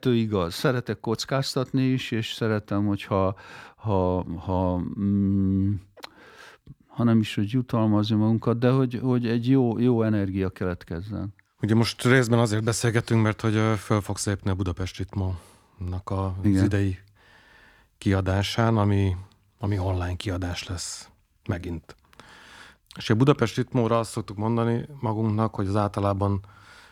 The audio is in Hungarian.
igaz. Szeretek kockáztatni is, és szeretem, hogyha. ha. Ha, ha, hm, ha nem is, hogy jutalmazni magunkat, de hogy hogy egy jó, jó energia keletkezzen. Ugye most részben azért beszélgetünk, mert hogy föl fog szépni a Budapest Ritmónak az Igen. idei kiadásán, ami, ami online kiadás lesz megint. És a Budapest Ritmóra azt szoktuk mondani magunknak, hogy az általában